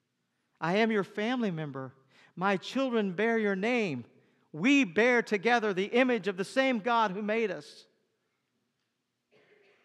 I am your family member. My children bear your name. We bear together the image of the same God who made us.